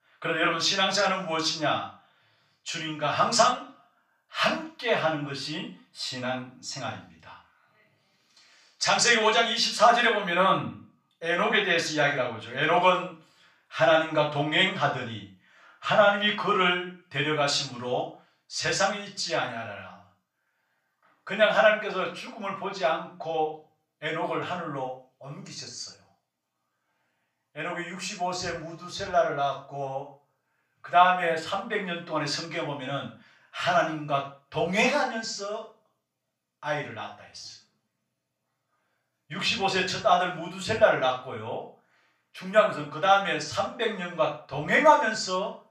그래서 여러분 신앙생활은 무엇이냐, 주님과 항상. 함께하는 것이 신앙생활입니다. 장세기 5장 24절에 보면은 애녹에 대해서 이야기라고죠. 에녹은 하나님과 동행하더니 하나님이 그를 데려가심으로 세상에 있지 아니하라. 그냥 하나님께서 죽음을 보지 않고 에녹을 하늘로 옮기셨어요. 에녹이 65세에 무두셀라를 낳고 그 다음에 300년 동안의 성경에 보면은. 하나님과 동행하면서 아이를 낳았다 했어. 65세 첫 아들 무두셀라를 낳았고요. 중량은그 다음에 300년과 동행하면서